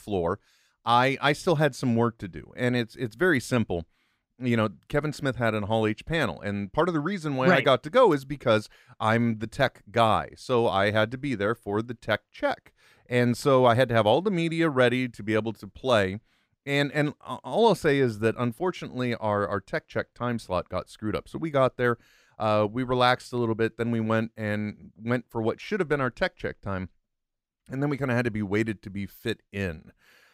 floor. I, I still had some work to do, and it's it's very simple, you know Kevin Smith had an hall h panel, and part of the reason why right. I got to go is because I'm the tech guy, so I had to be there for the tech check, and so I had to have all the media ready to be able to play and and all I'll say is that unfortunately our, our tech check time slot got screwed up, so we got there uh, we relaxed a little bit, then we went and went for what should have been our tech check time, and then we kind of had to be waited to be fit in